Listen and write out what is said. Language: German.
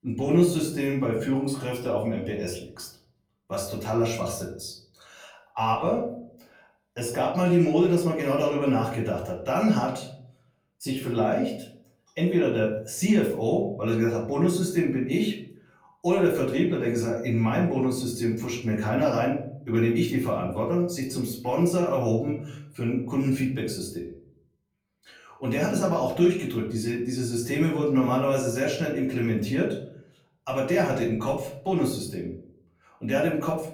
ein Bonussystem bei Führungskräfte auf dem MPS legst, was totaler Schwachsinn ist. Aber es gab mal die Mode, dass man genau darüber nachgedacht hat. Dann hat sich vielleicht entweder der CFO, weil er gesagt hat, Bonussystem bin ich, oder der Vertriebler, der gesagt hat, in meinem Bonussystem pusht mir keiner rein, übernehme ich die Verantwortung, sich zum Sponsor erhoben für ein Kundenfeedbacksystem. Und der hat es aber auch durchgedrückt. Diese, diese Systeme wurden normalerweise sehr schnell implementiert, aber der hatte im Kopf Bonussystem. Und der hat im Kopf,